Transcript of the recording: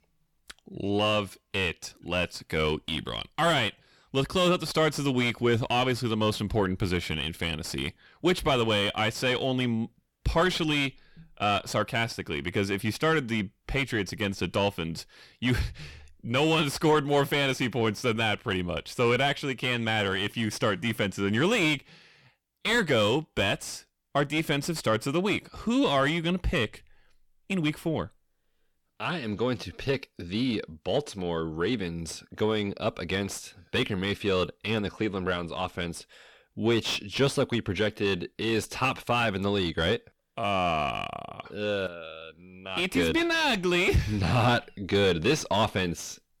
Love it. Let's go, Ebron. All right. Let's close out the starts of the week with obviously the most important position in fantasy, which, by the way, I say only partially, uh, sarcastically, because if you started the Patriots against the Dolphins, you no one scored more fantasy points than that, pretty much. So it actually can matter if you start defenses in your league. Ergo, bets are defensive starts of the week. Who are you going to pick in week four? i am going to pick the baltimore ravens going up against baker mayfield and the cleveland browns offense which just like we projected is top five in the league right uh, uh not it good. has been ugly not good this offense